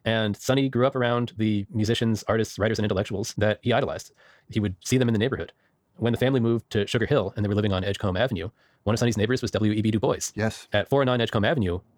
And Sonny grew up around the musicians, artists, writers, and intellectuals that he idolized. He would see them in the neighborhood. When the family moved to Sugar Hill and they were living on Edgecombe Avenue, one of Sonny's neighbors was W.E.B. Du Bois. Yes. At 409 Edgecombe Avenue,